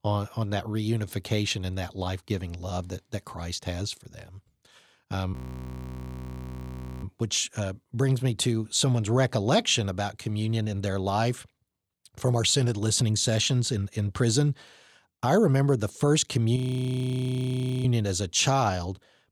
on, on that reunification and that life-giving love that, that christ has for them um, which uh, brings me to someone's recollection about communion in their life from our senate listening sessions in, in prison i remember the first communion as a child